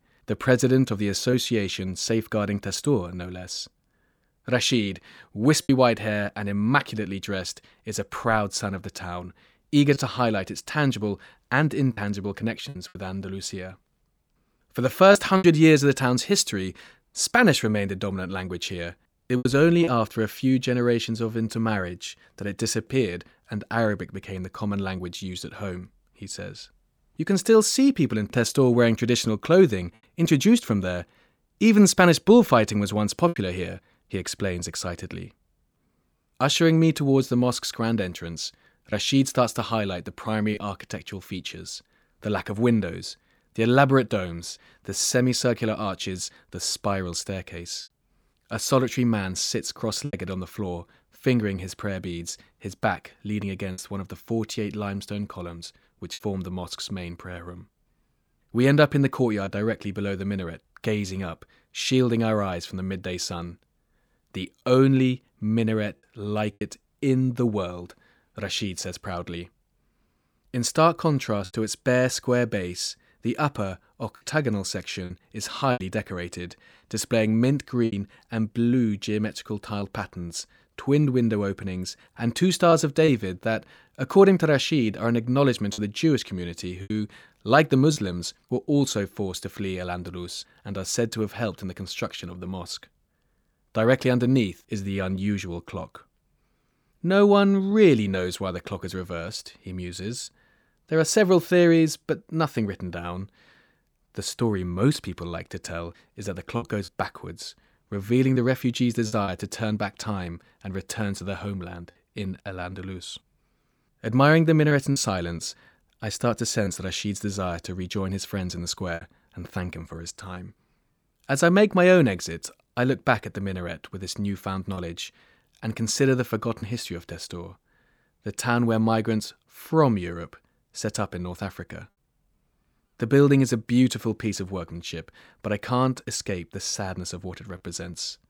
the president of the association Safeguarding Testour, no less. Rashid, wispy white hair and immaculately dressed, is a proud son of the town, eager to highlight its tangible and intangible connections with Andalusia. For the first 100 years of the town's history, Spanish remained the dominant language here. It was only after a few generations of intermarriage that it disappeared and Arabic became the common language used at home, he says. You can still see people in Testor wearing traditional clothing introduced from there. Even Spanish bullfighting was once popular here, he explains excitedly. Ushering me towards the mosque's grand entrance, Rashid starts to highlight the primary architectural features, the lack of windows, the elaborate domes, the semicircular arches, the spiral staircase. A solitary man sits cross legged on the floor, fingering his prayer beads, his back leaning against one of the 48 limestone columns which form the mosque's main prayer room. We end up in the courtyard directly below the minaret, gazing up, shielding our eyes from the midday sun. The only minaret like it in the world, Rashid says proudly. In stark contrast to its bare square base, the upper, octagonal section is highly decorated, displaying mint green and blue geometrical tile patterns, twinned window openings, and two stars of David that, according to Rashid, are an acknowledgement of the Jewish community who, like the Muslims, were also forced to flee Al Andalus and are said to have helped in the construction of the mosque. Directly underneath is the unusual clock. No one really knows why the clock is reversed, he muses. There are several theories, but nothing written down. The story most people like to tell is that the clock goes backwards, revealing the refugees' desire to turn back time and return to their homeland in Al Andalus. Admiring the minaret in silence, I start to sense Rashid's desire to rejoin his friends in the square and thank him for his time. As I make my own exit, I look back at the minaret with this newfound knowledge and consider the forgotten history of Testor, the town where migrants from Europe. Set up in North Africa. The building is a beautiful piece of workmanship, but I can't escape the sadness of what it represents.